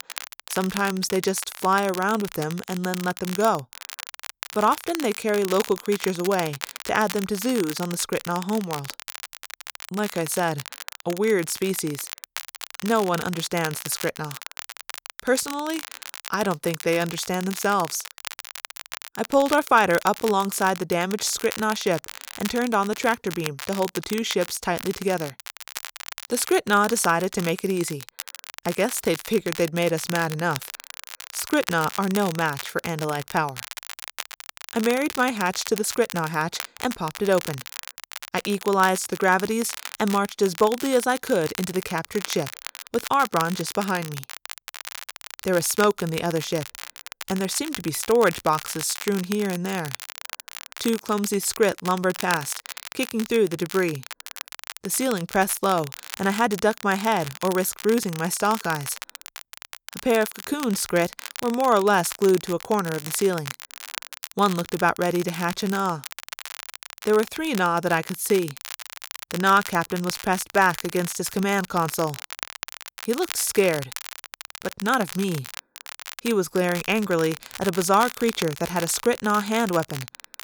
sometimes they just fly around with them and then let them go but often they carry local creatures away to add them to zoos on the skritna homeworld like i said a weird species no one understands the skritna personally. I don't think they understand themselves. I pulled our fighter up alongside the damaged Skritna ship and turned on the tractor beam to hold the two ships tightly together. The Skritna decided to make it easy. I guess they'd figured they'd made us mad enough. Skritna are no match for Andalite power. I married my hatch to the Skritna hatch and popped it open. I equalized the gravities and marched as boldly as I could into the captured ship with Arbron just behind me. There was smoke in the other ship, and there seemed to be storage boxes strewn here and there. Two clumsy skrit lumbered past, kicking through the debris. The ceiling pressed low, and I had to duck my head or risk bruising my stalk eyes. A pair of cocoon skrit were more or less glued to a corner of the ceiling. One looked about ready to hatch a gnaw. There were three gnaw that I could see. The gnaw captain was pressed back against his command console. He looked scared. But not of me. He was glaring angrily at a bizarre creature that had a Skritnagh hand weapon,